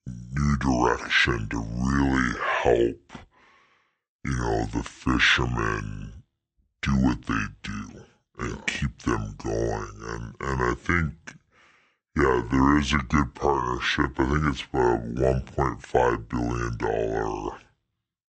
new direction to really help you know the fishermen do what they do and yeah. keep them going. And and I think yeah, there is a good partnership. I think it's about a 1.5 billion dollar